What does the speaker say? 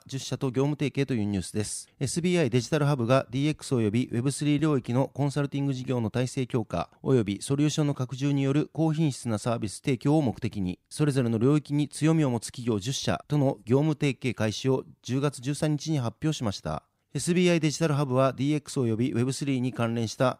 10社と業務提携というニュースです SBI デジタルハブが DX 及び Web3 領域のコンサルティング事業の体制強化及びソリューションの拡充による高品質なサービス提供を目的にそれぞれの領域に強みを持つ企業10社との業務提携開始を10月13日に発表しました SBI デジタルハブは DX 及び Web3 に関連した